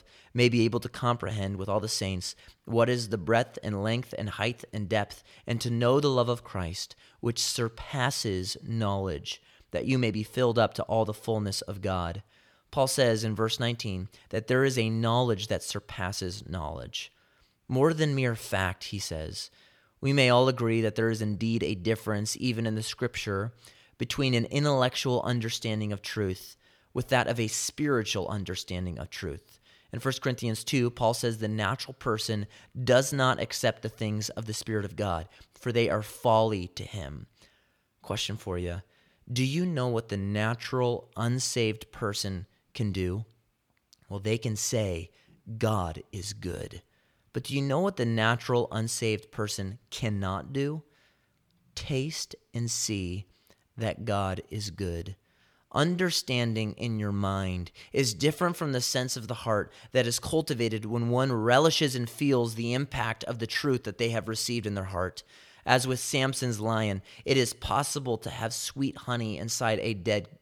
may be able to comprehend with all the saints what is the breadth and length and height and depth, and to know the love of Christ, which surpasses knowledge, that you may be filled up to all the fullness of God. Paul says in verse 19 that there is a knowledge that surpasses knowledge. More than mere fact, he says, we may all agree that there is indeed a difference, even in the scripture, between an intellectual understanding of truth. With that of a spiritual understanding of truth. In 1 Corinthians 2, Paul says, the natural person does not accept the things of the Spirit of God, for they are folly to him. Question for you Do you know what the natural unsaved person can do? Well, they can say, God is good. But do you know what the natural unsaved person cannot do? Taste and see that God is good. Understanding in your mind is different from the sense of the heart that is cultivated when one relishes and feels the impact of the truth that they have received in their heart. As with Samson's lion, it is possible to have sweet honey inside a dead